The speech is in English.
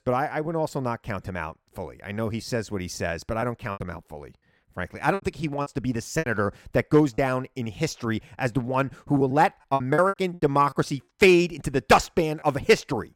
but I, I would also not count him out fully. I know he says what he says, but I don't count him out fully, frankly. I don't think he wants to be the senator that goes down in history as the one who will let American democracy fade into the dustbin of history.